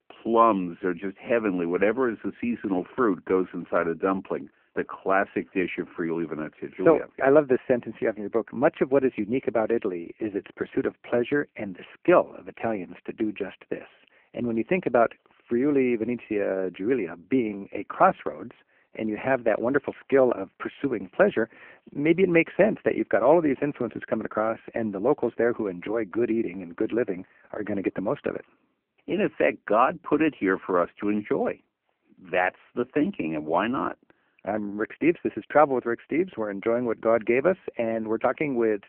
plums or just heavenly, whatever is the seasonal fruit goes inside a dumpling. The classic dish of Friuli Venezia Giulia. So I love this sentence you have in your book. Much of what is unique about Italy is its pursuit of pleasure and the skill of Italians to do just this. And when you think about Friuli Venezia Giulia being a crossroads and you have that wonderful skill of pursuing pleasure, maybe it makes sense that you've got all of these influences coming across and the locals there who enjoy good eating and good living are going to get the most of it. In effect, God put it here for us to enjoy. That's the thinking. And why not? I'm Rick Steves. This is Travel with Rick Steves. We're enjoying what God gave us, and we're talking with